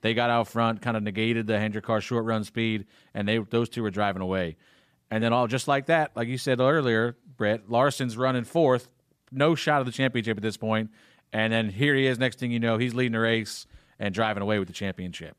They got out front, kind of negated the Hendrick car short run speed, and they those two were driving away, and then all just like that, like you said earlier, Brett Larson's running fourth, no shot of the championship at this point. And then here he is next thing you know he's leading the race and driving away with the championship.